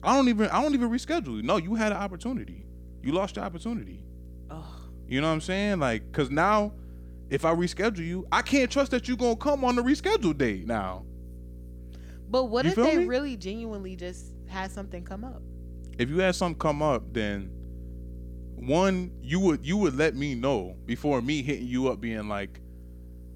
I don't even I don't even reschedule you. No, you had an opportunity, you lost your opportunity. Ugh. you know what I'm saying? Like, cause now, if I reschedule you, I can't trust that you are gonna come on the rescheduled date now. But what you if they me? really genuinely just had something come up? If you had something come up, then. One, you would you would let me know before me hitting you up, being like,